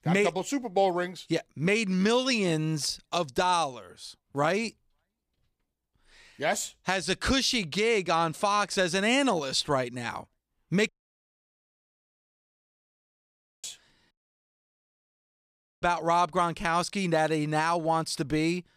Got made, a couple Super Bowl rings. Yeah, made millions of dollars, right? Yes. Has a cushy gig on Fox as an analyst right now. Making Yes. about Rob Gronkowski that he now wants to be